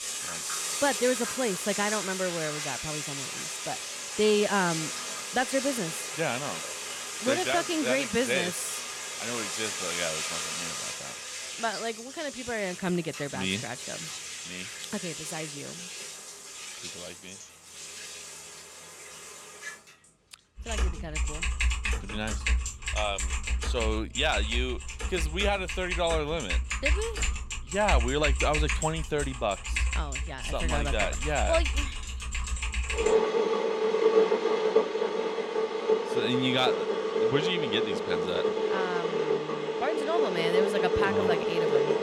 But there was a place, like I don't remember where it was at, probably somewhere east. But they um that's their business. Yeah, I know. What like, a that, fucking that, great that business. I know it exists, but like, yeah, there's nothing here about that. But like what kind of people are gonna come to get their back scratched up? Me. Okay, besides you. People like me. I feel like they'd be kind of cool. It'd be nice um so yeah you because we had a $30 limit did we yeah we were like i was like 20 30 bucks oh yeah something I something like about that yeah well you- so and you got where'd you even get these pens at um barnes and noble man there was like a pack no. of like eight of them